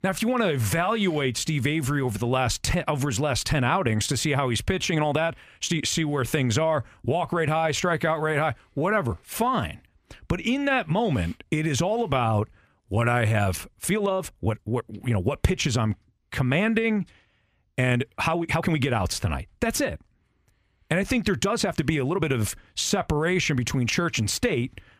now if you want to evaluate steve avery over the last 10 over his last 10 outings to see how he's pitching and all that see, see where things are walk rate right high strikeout rate right high whatever fine but in that moment it is all about what I have feel of, what, what, you know, what pitches I'm commanding, and how, we, how can we get outs tonight? That's it. And I think there does have to be a little bit of separation between church and state